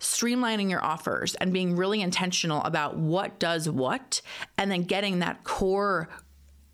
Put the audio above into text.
streamlining your offers and being really intentional about what does what and then getting that